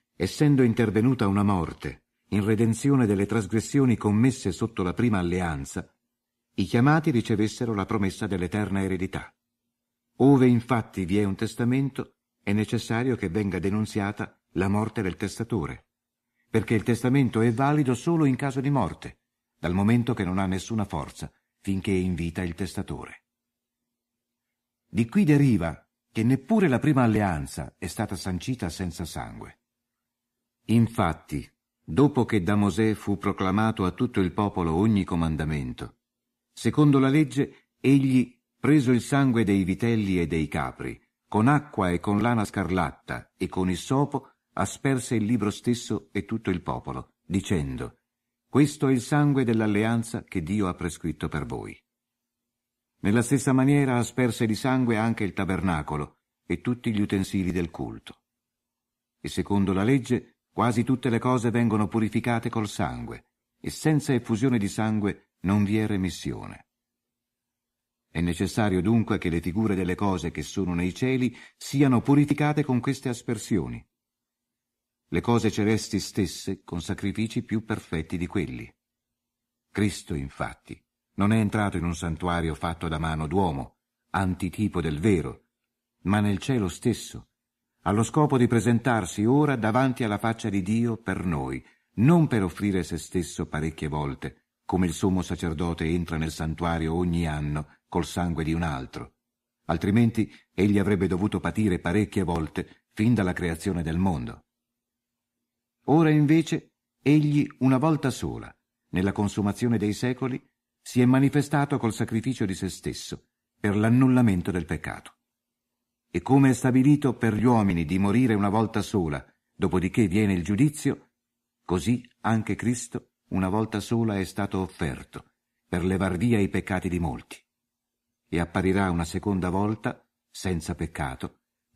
essendo intervenuta una morte, in redenzione delle trasgressioni commesse sotto la prima alleanza, i chiamati ricevessero la promessa dell'eterna eredità. Ove infatti vi è un testamento, è necessario che venga denunziata la morte del testatore, perché il testamento è valido solo in caso di morte, dal momento che non ha nessuna forza finché è in vita il testatore. Di qui deriva che neppure la prima alleanza è stata sancita senza sangue. Infatti, dopo che da Mosè fu proclamato a tutto il popolo ogni comandamento, Secondo la legge egli, preso il sangue dei vitelli e dei capri, con acqua e con lana scarlatta, e con il sopo, asperse il libro stesso e tutto il popolo, dicendo, Questo è il sangue dell'alleanza che Dio ha prescritto per voi. Nella stessa maniera asperse di sangue anche il tabernacolo e tutti gli utensili del culto. E secondo la legge quasi tutte le cose vengono purificate col sangue, e senza effusione di sangue. Non vi è remissione. È necessario dunque che le figure delle cose che sono nei cieli siano purificate con queste aspersioni. Le cose celesti stesse con sacrifici più perfetti di quelli. Cristo, infatti, non è entrato in un santuario fatto da mano d'uomo, antitipo del vero, ma nel cielo stesso, allo scopo di presentarsi ora davanti alla faccia di Dio per noi, non per offrire se stesso parecchie volte come il Sumo Sacerdote entra nel santuario ogni anno col sangue di un altro, altrimenti egli avrebbe dovuto patire parecchie volte fin dalla creazione del mondo. Ora invece egli una volta sola, nella consumazione dei secoli, si è manifestato col sacrificio di se stesso per l'annullamento del peccato. E come è stabilito per gli uomini di morire una volta sola, dopodiché viene il giudizio, così anche Cristo una volta sola è stato offerto per levar via i peccati di molti, e apparirà una seconda volta, senza peccato,